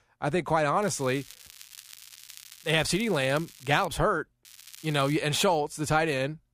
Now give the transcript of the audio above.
I think quite honestly, they have Ceedee Lamb. Gallup's hurt, you know, and Schultz, the tight end.